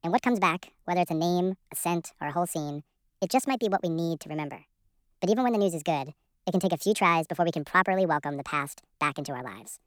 And what comes back, whether it's a name, a scent, or a whole scene, it just might be what we need to remember. But even when the news is good, it can take a few tries before we can properly welcome the past back into our lives.